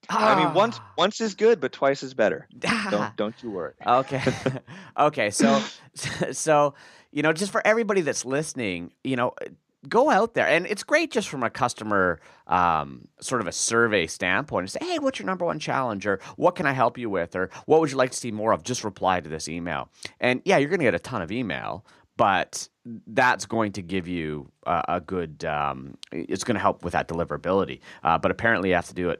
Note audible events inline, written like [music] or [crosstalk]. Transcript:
Oh. i mean once once is good but twice is better don't don't you worry okay [laughs] okay so [laughs] so you know just for everybody that's listening you know go out there and it's great just from a customer um, sort of a survey standpoint just say hey what's your number one challenge or what can i help you with or what would you like to see more of just reply to this email and yeah you're gonna get a ton of email but that's going to give you uh, a good um, it's going to help with that deliverability uh, but apparently you have to do it